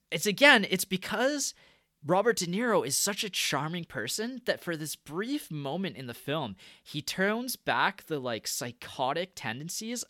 it's again, it's because. Robert De Niro is such a charming person that for this brief moment in the film, he turns back the like psychotic tendencies